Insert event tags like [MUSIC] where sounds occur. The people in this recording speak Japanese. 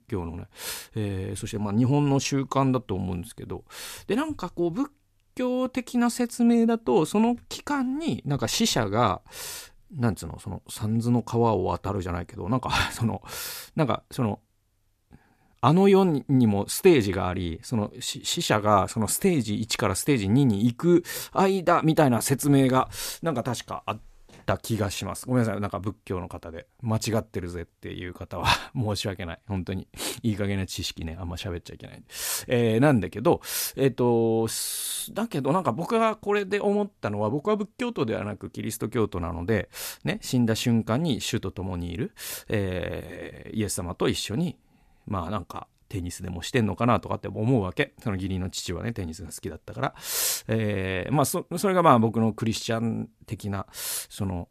教のね、えー、そしてまあ日本の習慣だと思うんですけどでなんかこう仏教実況的な説明だとその期間になんか死者がなんつうのその三途の川を渡るじゃないけどなんかそのなんかそのあの世にもステージがありその死者がそのステージ1からステージ2に行く間みたいな説明がなんか確かあっ気がしますごめんなさいなんか仏教の方で間違ってるぜっていう方は [LAUGHS] 申し訳ない本当にいい加減な知識ねあんましゃべっちゃいけないえー、なんだけどえっ、ー、とだけどなんか僕がこれで思ったのは僕は仏教徒ではなくキリスト教徒なのでね死んだ瞬間に主と共にいる、えー、イエス様と一緒にまあなんかテニスでもしててんのかかなとかって思うわけその義理の父はねテニスが好きだったから、えー、まあそ,それがまあ僕のクリスチャン的なその